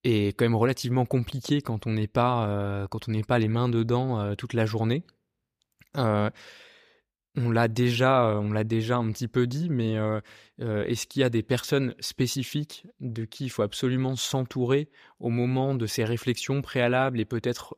est quand même relativement compliqué quand on n'est pas euh, quand on n'est pas les mains dedans euh, toute la journée. Euh, on l'a déjà, on l'a déjà un petit peu dit, mais euh, est-ce qu'il y a des personnes spécifiques de qui il faut absolument s'entourer au moment de ces réflexions préalables et peut-être